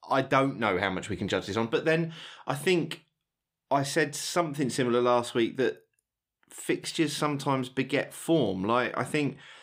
i don't know how much we can judge this on but then i think i said something similar last week that fixtures sometimes beget form like i think